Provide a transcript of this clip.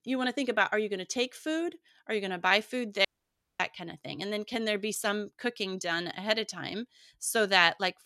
you want to think about are you going to take food? Are you going to buy food there? That kind of thing. And then can there be some cooking done ahead of time so that, like,